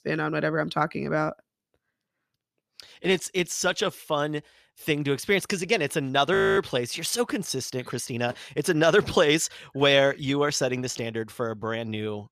on whatever i'm talking about and it's it's such a fun thing to experience because again it's another place you're so consistent christina it's another place where you are setting the standard for a brand new